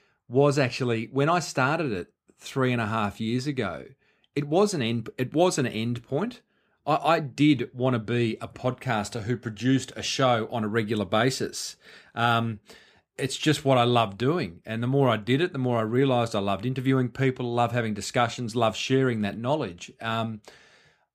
was actually, when I started it, three and a half years ago it was an end it was an end point. I, I did want to be a podcaster who produced a show on a regular basis. Um, it's just what I love doing and the more I did it, the more I realized I loved interviewing people, love having discussions, love sharing that knowledge. Um,